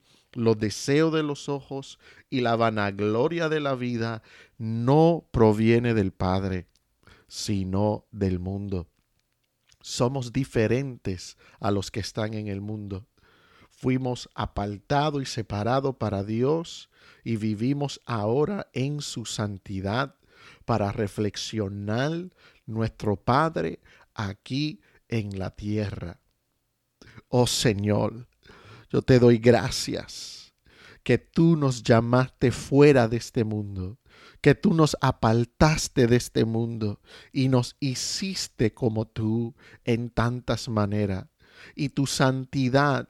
los deseos de los ojos y la vanagloria de la vida, no proviene del Padre, sino del mundo somos diferentes a los que están en el mundo fuimos apartado y separado para Dios y vivimos ahora en su santidad para reflexionar nuestro padre aquí en la tierra oh señor yo te doy gracias que tú nos llamaste fuera de este mundo que tú nos apartaste de este mundo y nos hiciste como tú en tantas maneras. Y tu santidad,